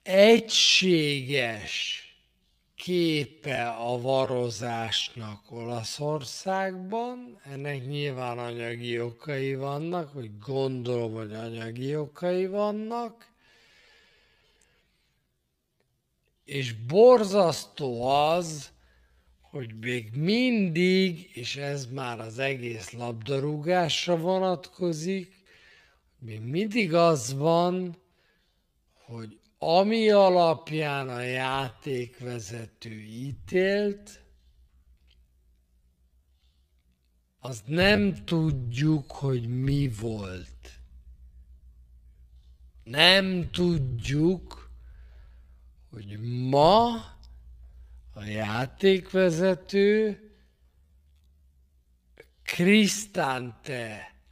egységes képe a varozásnak Olaszországban, ennek nyilván anyagi okai vannak, hogy gondolom, hogy anyagi okai vannak, és borzasztó az, hogy még mindig, és ez már az egész labdarúgásra vonatkozik, még mindig az van, hogy ami alapján a játékvezető ítélt, az nem tudjuk, hogy mi volt. Nem tudjuk, hogy ma a játékvezető Krisztán